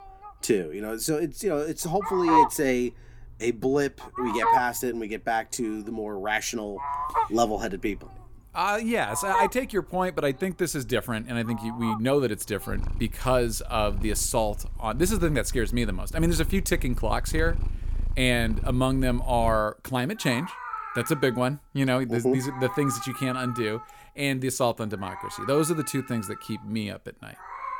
too. You know, so it's you know, it's hopefully it's a a blip, we get past it and we get back to the more rational, level headed people. Uh, yes, I take your point, but I think this is different. And I think we know that it's different because of the assault on this is the thing that scares me the most. I mean, there's a few ticking clocks here, and among them are climate change. That's a big one. You know, mm-hmm. the, these are the things that you can't undo, and the assault on democracy. Those are the two things that keep me up at night.